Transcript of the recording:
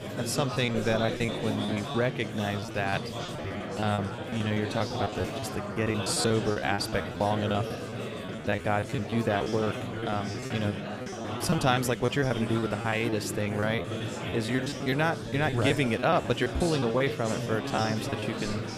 something that I think when we recognize that um, you know you're talking about the just the getting sober aspect long enough that God can do that work um, you know, Sometimes, like what you're having to do with the hiatus thing, right, is you're just, you're not you're not right. giving it up, but you're pulling away from it for a time so that you can